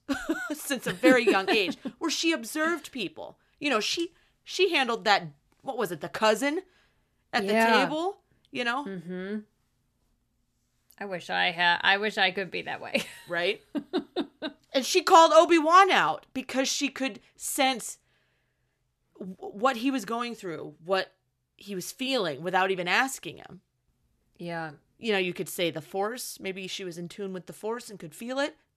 since a very young age, where she observed people. You know, she she handled that, what was it? the cousin? At yeah. the table, you know. Mm-hmm. I wish I had. I wish I could be that way, right? and she called Obi Wan out because she could sense w- what he was going through, what he was feeling, without even asking him. Yeah, you know, you could say the Force. Maybe she was in tune with the Force and could feel it.